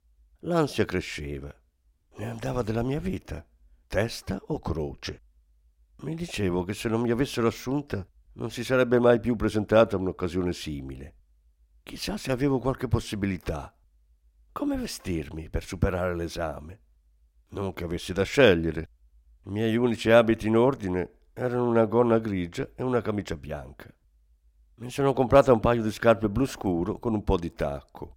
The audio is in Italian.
l'ansia cresceva. Ne andava della mia vita, testa o croce. Mi dicevo che se non mi avessero assunta non si sarebbe mai più presentata un'occasione simile. Chissà se avevo qualche possibilità. Come vestirmi per superare l'esame? Non che avessi da scegliere. I miei unici abiti in ordine erano una gonna grigia e una camicia bianca. Mi sono comprata un paio di scarpe blu scuro con un po' di tacco.